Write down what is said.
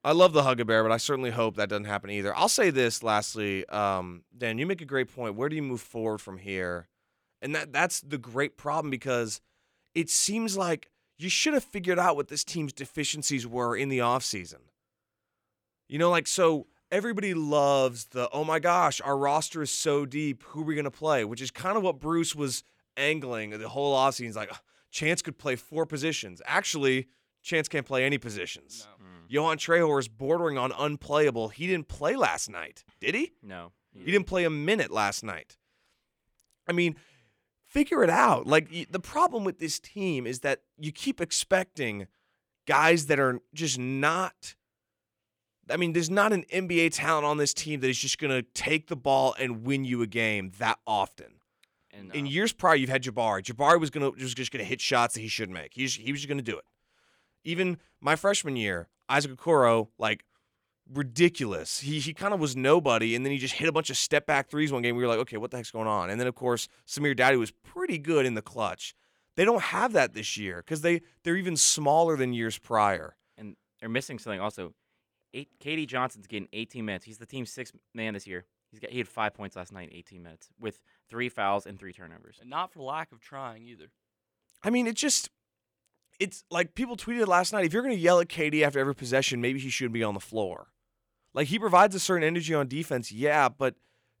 I love the hug bear, but I certainly hope that doesn't happen either. I'll say this, lastly, um, Dan, you make a great point. Where do you move forward from here? And that that's the great problem because it seems like you should have figured out what this team's deficiencies were in the offseason. You know, like so. Everybody loves the, oh my gosh, our roster is so deep. Who are we going to play? Which is kind of what Bruce was angling the whole offseason. He's like, uh, chance could play four positions. Actually, chance can't play any positions. No. Mm. Johan Trehor is bordering on unplayable. He didn't play last night, did he? No. He didn't. he didn't play a minute last night. I mean, figure it out. Like, the problem with this team is that you keep expecting guys that are just not. I mean, there's not an NBA talent on this team that is just going to take the ball and win you a game that often. And, uh, in years prior, you've had Jabari. Jabari was going to just going to hit shots that he shouldn't make. He, just, he was just going to do it. Even my freshman year, Isaac Okoro, like ridiculous. He he kind of was nobody, and then he just hit a bunch of step back threes one game. We were like, okay, what the heck's going on? And then, of course, Samir Daddy was pretty good in the clutch. They don't have that this year because they, they're even smaller than years prior. And they're missing something also. Katie KD Johnson's getting 18 minutes. He's the team's sixth man this year. He's got he had five points last night in 18 minutes with three fouls and three turnovers. And not for lack of trying either. I mean, it's just it's like people tweeted last night. If you're gonna yell at KD after every possession, maybe he shouldn't be on the floor. Like he provides a certain energy on defense, yeah, but